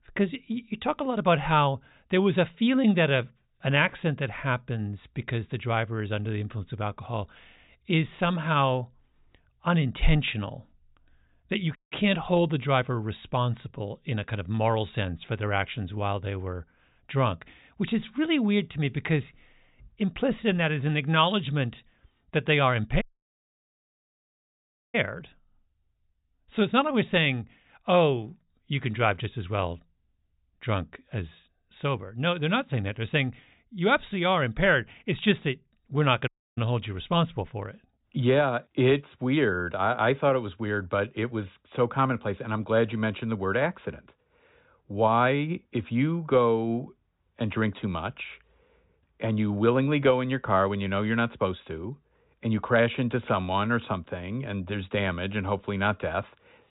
because you talk a lot about how there was a feeling that a, an accident that happens because the driver is under the influence of alcohol is somehow unintentional, that you can't hold the driver responsible in a kind of moral sense for their actions while they were drunk, which is really weird to me because implicit in that is an acknowledgement that they are impaired. so it's not like we're saying, oh, you can drive just as well drunk as, Sober. No, they're not saying that. They're saying you absolutely are impaired. It's just that we're not going to hold you responsible for it. Yeah, it's weird. I-, I thought it was weird, but it was so commonplace. And I'm glad you mentioned the word accident. Why, if you go and drink too much and you willingly go in your car when you know you're not supposed to and you crash into someone or something and there's damage and hopefully not death,